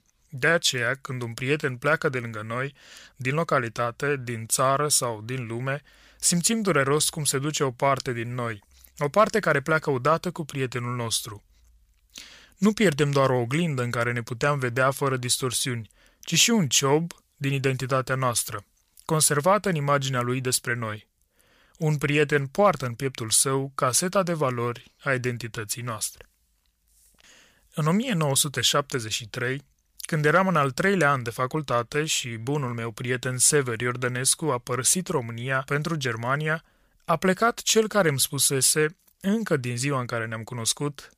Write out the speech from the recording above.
De aceea, când un prieten pleacă de lângă noi, din localitate, din țară sau din lume, simțim dureros cum se duce o parte din noi, o parte care pleacă odată cu prietenul nostru. Nu pierdem doar o oglindă în care ne puteam vedea fără distorsiuni, ci și un ciob din identitatea noastră, conservată în imaginea lui despre noi. Un prieten poartă în pieptul său caseta de valori a identității noastre. În 1973, când eram în al treilea an de facultate, și bunul meu prieten Sever Iordanescu a părăsit România pentru Germania, a plecat cel care îmi spusese, încă din ziua în care ne-am cunoscut,